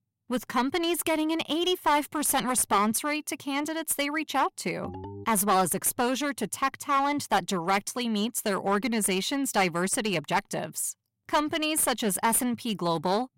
with companies getting an 85% response rate to candidates they reach out to. As well as exposure to tech talent that directly meets their organization's diversity objectives, companies such as S&P Global,